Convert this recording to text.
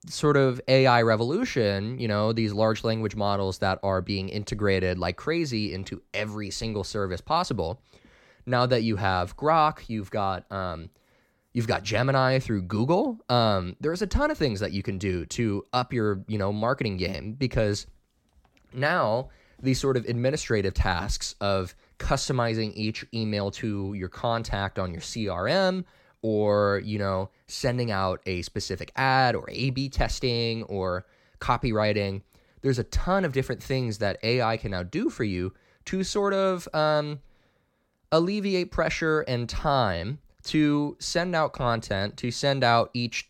sort of AI revolution, you know, these large language models that are being integrated like crazy into every single service possible now that you have grok you've got um, you've got gemini through google um, there's a ton of things that you can do to up your you know marketing game because now these sort of administrative tasks of customizing each email to your contact on your crm or you know sending out a specific ad or ab testing or copywriting there's a ton of different things that ai can now do for you to sort of um, alleviate pressure and time to send out content to send out each